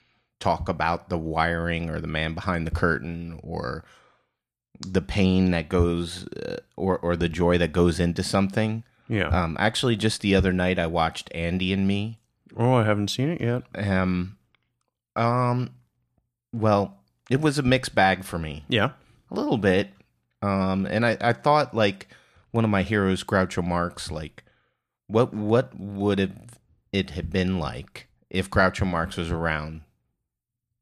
Talk about the wiring, or the man behind the curtain, or the pain that goes, or or the joy that goes into something. Yeah. Um. Actually, just the other night, I watched Andy and Me. Oh, I haven't seen it yet. Um. Um. Well, it was a mixed bag for me. Yeah. A little bit. Um. And I, I thought, like, one of my heroes, Groucho Marx. Like, what, what would have it have been like if Groucho Marx was around?